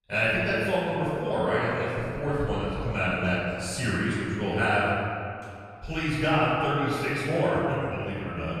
And I think that's song number four, right? I think that's the fourth one that's come out in that series, which will have, please God, 36 more, believe it or not.